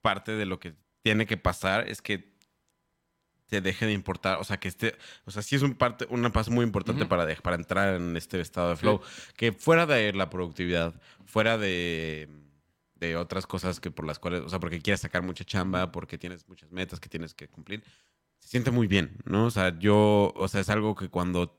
parte de lo que tiene que pasar es que te deje de importar o sea que esté o sea sí es un parte una paz muy importante uh-huh. para de, para entrar en este estado de flow sí. que fuera de la productividad fuera de de otras cosas que por las cuales o sea porque quieres sacar mucha chamba porque tienes muchas metas que tienes que cumplir se siente muy bien no o sea yo o sea es algo que cuando